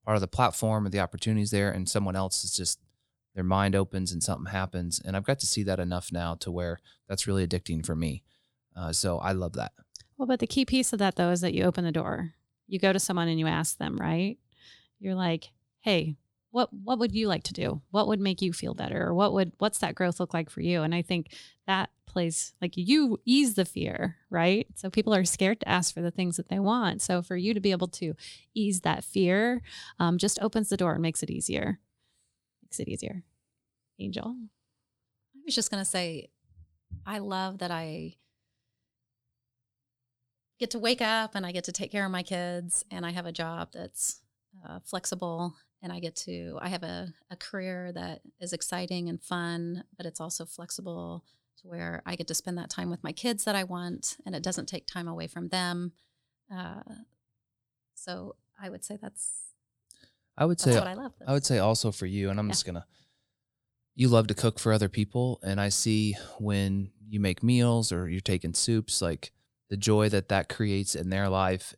of the platform and the opportunities there, and someone else is just their mind opens and something happens. And I've got to see that enough now to where that's really addicting for me. Uh, so I love that. Well, but the key piece of that though is that you open the door, you go to someone and you ask them, right? You're like, hey, what, what would you like to do? What would make you feel better or what would what's that growth look like for you? And I think that plays like you ease the fear, right? So people are scared to ask for the things that they want. So for you to be able to ease that fear um, just opens the door and makes it easier. makes it easier. Angel. I was just gonna say, I love that I get to wake up and I get to take care of my kids and I have a job that's uh, flexible. And I get to, I have a, a career that is exciting and fun, but it's also flexible to where I get to spend that time with my kids that I want and it doesn't take time away from them. Uh, so I would, say that's, I would say that's what I love. That's, I would say also for you, and I'm yeah. just going to, you love to cook for other people. And I see when you make meals or you're taking soups, like the joy that that creates in their life.